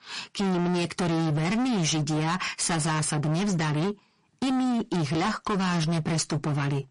Kým niektorí verní Židia sa zásad nevzdali, iní ich ľahko vážne prestupovali.